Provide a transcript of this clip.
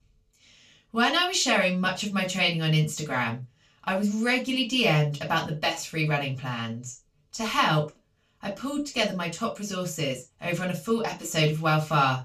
when i was sharing much of my training on instagram i was regularly dm'd about the best free running plans to help i pulled together my top resources over on a full episode of welfare